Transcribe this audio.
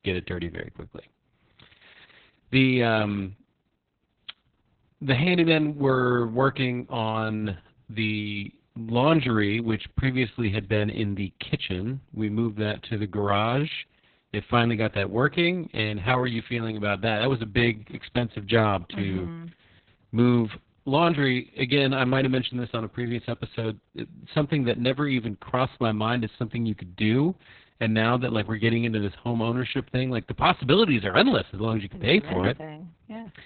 get it dirty very quickly. The um, the handyman were working on the laundry, which previously had been in the kitchen. We moved that to the garage. They finally got that working. And how are you feeling about that? That was a big, expensive job to mm-hmm. move. Laundry again. I might have mentioned this on a previous episode. Something that never even crossed my mind is something you could do, and now that like we're getting into this home ownership thing, like the possibilities are endless as long as you can, you can pay do for anything. it.